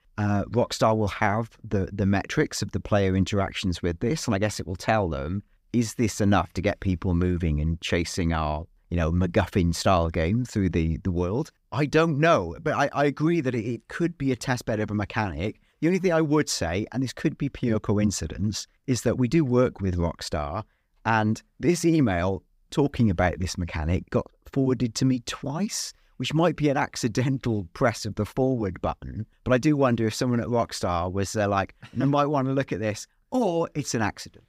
Uh, Rockstar will have the the metrics of the player interactions with this, and I guess it will tell them. Is this enough to get people moving and chasing our, you know, MacGuffin-style game through the the world? I don't know, but I, I agree that it could be a test bed of a mechanic. The only thing I would say, and this could be pure coincidence, is that we do work with Rockstar, and this email talking about this mechanic got forwarded to me twice, which might be an accidental press of the forward button. But I do wonder if someone at Rockstar was there like, I might want to look at this, or it's an accident,